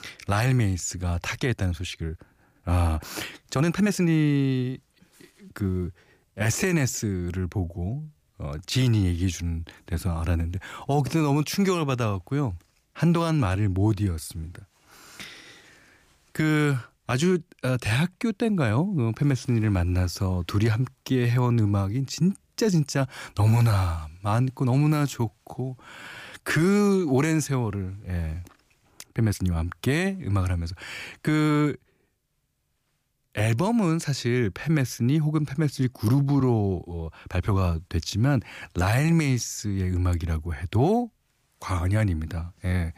라일메이스가 타계했다는 소식을 아 저는 페메스니 그 SNS를 보고 어, 지인이 얘기해 준 데서 알았는데, 어 그때 너무 충격을 받아갖고요 한동안 말을 못 이었습니다. 그 아주 아, 대학교 때가요팬메스님을 그 만나서 둘이 함께 해온 음악이 진짜 진짜 너무나 많고 너무나 좋고 그 오랜 세월을 예, 팬메스님과 함께 음악을 하면서 그. 앨범은 사실 페메스니 혹은 페메스니 그룹으로 어, 발표가 됐지만 라일메이스의 음악이라고 해도 과언이 아닙니다. 예.